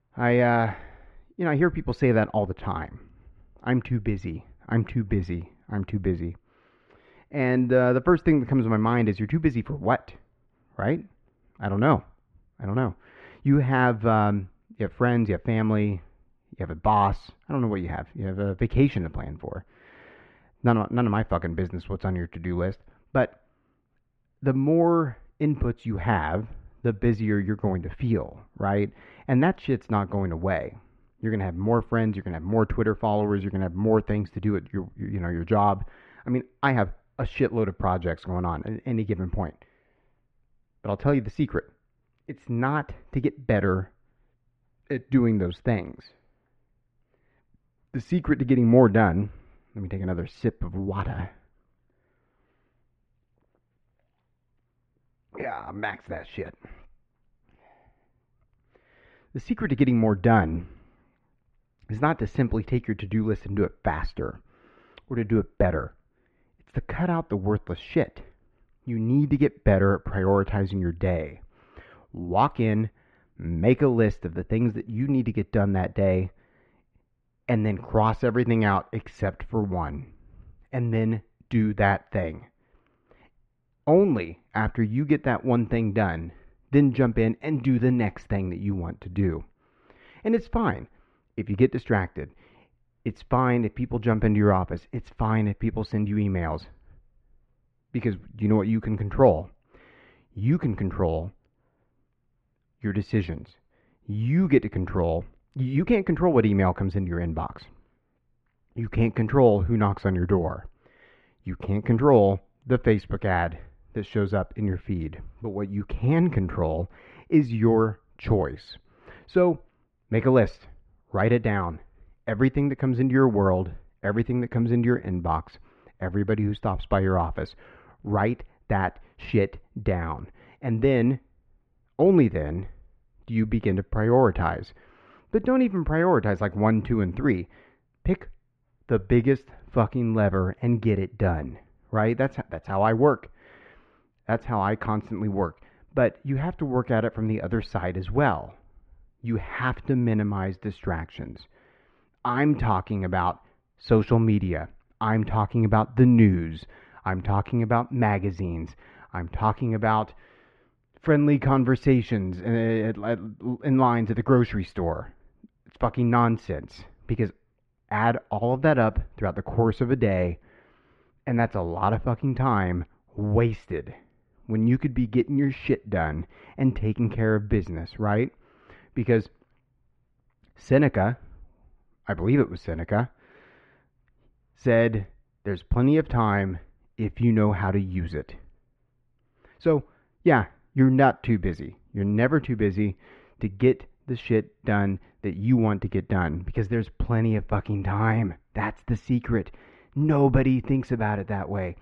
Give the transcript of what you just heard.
I, uh, you know I hear people say that all the time. "I'm too busy." I'm too busy. I'm too busy. And uh, the first thing that comes to my mind is you're too busy for what? Right? I don't know. I don't know. You have, um, you have friends, you have family, you have a boss. I don't know what you have. You have a vacation to plan for. None of, none of my fucking business what's on your to do list. But the more inputs you have, the busier you're going to feel. Right? And that shit's not going away. You're gonna have more friends. You're gonna have more Twitter followers. You're gonna have more things to do at your, you know, your job. I mean, I have a shitload of projects going on at any given point. But I'll tell you the secret: it's not to get better at doing those things. The secret to getting more done. Let me take another sip of wada. Yeah, I'll max that shit. The secret to getting more done. Is not to simply take your to do list and do it faster or to do it better. It's to cut out the worthless shit. You need to get better at prioritizing your day. Walk in, make a list of the things that you need to get done that day, and then cross everything out except for one. And then do that thing. Only after you get that one thing done, then jump in and do the next thing that you want to do. And it's fine. If you get distracted, it's fine if people jump into your office. It's fine if people send you emails. Because you know what you can control? You can control your decisions. You get to control. You can't control what email comes into your inbox. You can't control who knocks on your door. You can't control the Facebook ad that shows up in your feed. But what you can control is your choice. So make a list. Write it down. Everything that comes into your world, everything that comes into your inbox, everybody who stops by your office, write that shit down. And then, only then, do you begin to prioritize. But don't even prioritize like one, two, and three. Pick the biggest fucking lever and get it done, right? That's, that's how I work. That's how I constantly work. But you have to work at it from the other side as well you have to minimize distractions i'm talking about social media i'm talking about the news i'm talking about magazines i'm talking about friendly conversations in, in lines at the grocery store it's fucking nonsense because add all of that up throughout the course of a day and that's a lot of fucking time wasted when you could be getting your shit done and taking care of business right because Seneca, I believe it was Seneca, said, There's plenty of time if you know how to use it. So, yeah, you're not too busy. You're never too busy to get the shit done that you want to get done because there's plenty of fucking time. That's the secret. Nobody thinks about it that way.